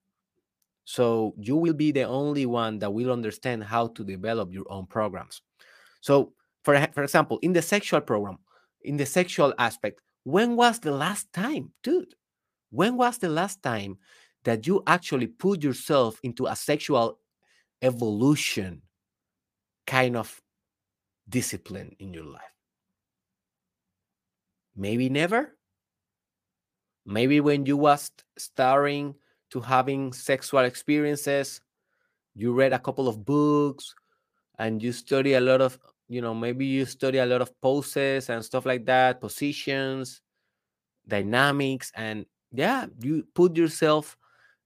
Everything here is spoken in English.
So you will be the only one that will understand how to develop your own programs. So, for, for example, in the sexual program, in the sexual aspect, when was the last time, dude? When was the last time that you actually put yourself into a sexual evolution kind of discipline in your life? Maybe never? Maybe when you was starting to having sexual experiences, you read a couple of books and you study a lot of, you know, maybe you study a lot of poses and stuff like that, positions dynamics and yeah, you put yourself